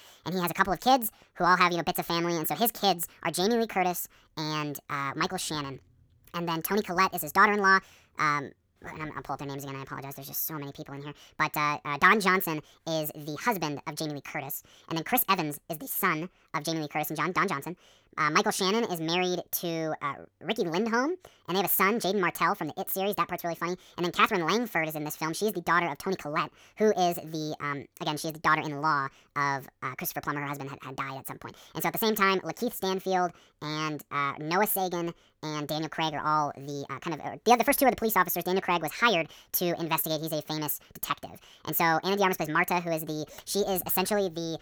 and he has a couple of kids who all have you know bits of family. And so his kids are Jamie Lee Curtis and uh, Michael Shannon, and then Tony Collette is his daughter-in-law. And I'll pull up their names again. I apologize. There's just so many people in here, but uh, uh, Don Johnson. Is the husband of Jamie Lee Curtis, and then Chris Evans is the son of Jamie Lee Curtis and John Don Johnson. Uh, Michael Shannon is married to uh, Ricky Lindholm, and they have a son, Jaden Martell from the It series. That part's really funny. And then Catherine Langford is in this film. She's the daughter of Tony Collette, who is the um, again she is the daughter-in-law of. Uh, Christopher Plummer, her husband, had, had died at some point. And so at the same time, Lakeith Stanfield and uh, Noah Sagan and Daniel Craig are all the uh, kind of or the the first two are the police officers. Daniel Craig was hired to investigate. He's a famous detective. And so Anna Diarmas plays Marta, who is the she is essentially the